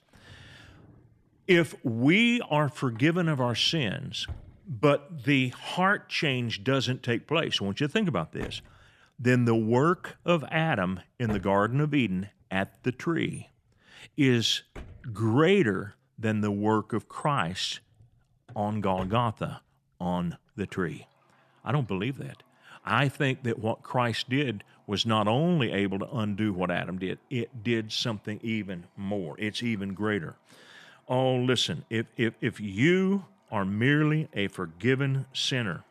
If we are forgiven of our sins, but the heart change doesn't take place, I want you to think about this. Then the work of Adam in the Garden of Eden at the tree is greater than the work of Christ on Golgotha on the tree. I don't believe that. I think that what Christ did was not only able to undo what Adam did, it did something even more. It's even greater. Oh, listen, if if if you are merely a forgiven sinner,